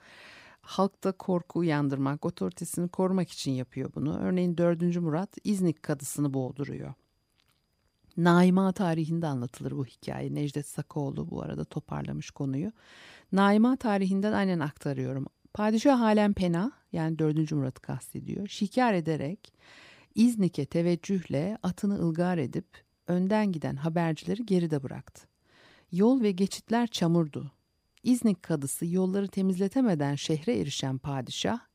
Halkta korku uyandırmak, otoritesini korumak için yapıyor bunu. Örneğin 4. Murat İznik Kadısı'nı boğduruyor. Naima tarihinde anlatılır bu hikaye. Necdet Sakaoğlu bu arada toparlamış konuyu. Naima tarihinden aynen aktarıyorum. Padişah halen pena, yani 4. Murat'ı kastediyor. Şikar ederek İznik'e teveccühle atını ılgar edip önden giden habercileri geride bıraktı. Yol ve geçitler çamurdu. İznik kadısı yolları temizletemeden şehre erişen padişah...